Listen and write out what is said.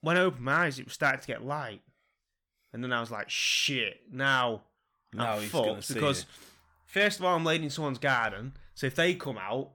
when i opened my eyes it was starting to get light and then i was like shit now I'm now to see because it. First of all, I'm laying in someone's garden, so if they come out,